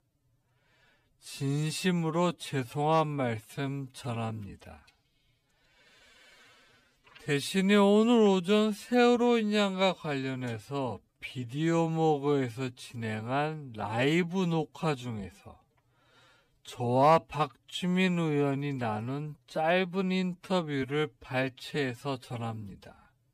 진심으로 죄송한 말씀 전합니다. 대신에 오늘 오전 세월호 인양과 관련해서 비디오 모거에서 진행한 라이브 녹화 중에서 저와 박주민 의원이 나눈 짧은 인터뷰를 발췌해서 전합니다.